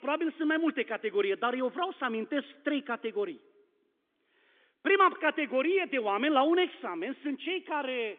sunt mai multe categorii, dar eu vreau să amintesc trei categorii. Prima categorie de oameni la un examen sunt cei care